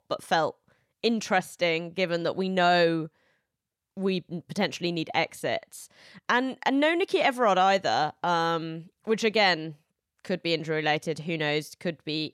but felt interesting given that we know we potentially need exits. and, and no nikki everard either, um, which again could be injury-related. who knows could be